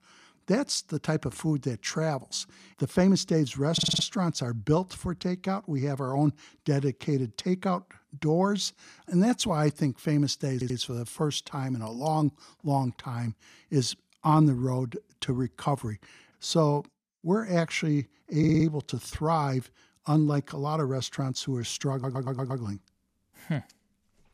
that's the type of food that travels. The Famous Days restaurants are built for takeout. We have our own dedicated takeout doors. And that's why I think Famous Days, for the first time in a long, long time, is on the road to recovery. So, we're actually able to thrive, unlike a lot of restaurants who are struggling. Hmm.